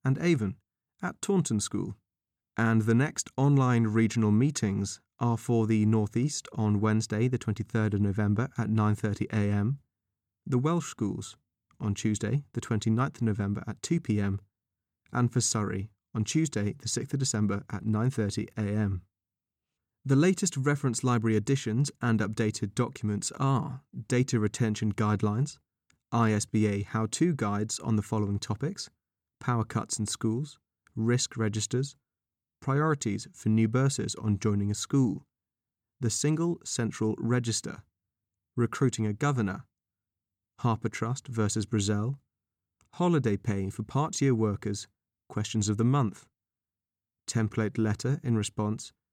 and Avon at Taunton School and the next online regional meetings are for the northeast on wednesday the 23rd of november at 9.30am the welsh schools on tuesday the 29th of november at 2pm and for surrey on tuesday the 6th of december at 9.30am the latest reference library additions and updated documents are data retention guidelines isba how-to guides on the following topics power cuts in schools risk registers Priorities for new bursars on joining a school. The Single Central Register. Recruiting a Governor. Harper Trust versus Brazil. Holiday Pay for Part Year Workers. Questions of the Month. Template Letter in Response